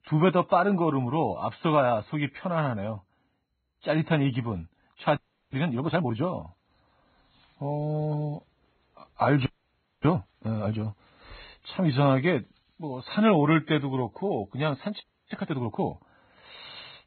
두배더 빠른 걸음으로 앞서가야 속이 편안하네요 짜릿한 이 기분 차디는 이런 거잘 모르죠 어~ 알죠 어~ 네, 알죠. 참 이상하게 뭐~ 산을 오를 때도 그렇고 그냥 산책할 때도 그렇고